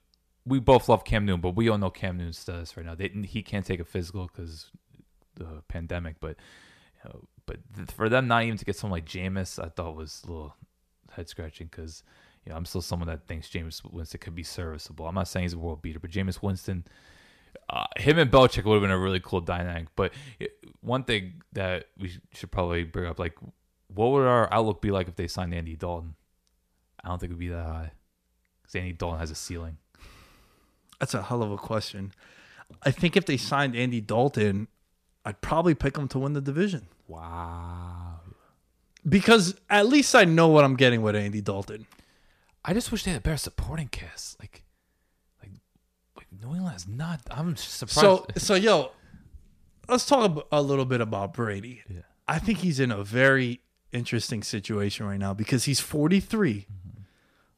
we both love Cam Newton, but we all know Cam Newton's status right now. They, he can't take a physical because the pandemic. But you know, but for them not even to get someone like Jameis, I thought was a little head scratching because. You know, I'm still someone that thinks James Winston could be serviceable. I'm not saying he's a world beater, but James Winston, uh, him and Belichick would have been a really cool dynamic. But it, one thing that we should probably bring up like, what would our outlook be like if they signed Andy Dalton? I don't think it would be that high because Andy Dalton has a ceiling. That's a hell of a question. I think if they signed Andy Dalton, I'd probably pick him to win the division. Wow. Because at least I know what I'm getting with Andy Dalton. I just wish they had a better supporting cast. Like, like, like New England has not. I'm surprised. So so yo, let's talk a little bit about Brady. Yeah. I think he's in a very interesting situation right now because he's 43.